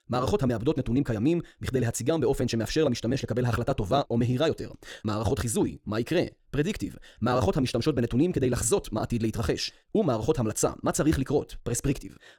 מערכות המאבדות נתונים קיימים בכדי להציגם באופן שמאפשר למשתמש לקבל החלטה טובה או מהירה יותר. מערכות חיזוי, מה יקרה, פרדיקטיב. מערכות המשתמשות בנתונים כדי לחזות מה עתיד להתרחש. ומערכות המלצה, מה צריך לקרות, פרספריקטיב.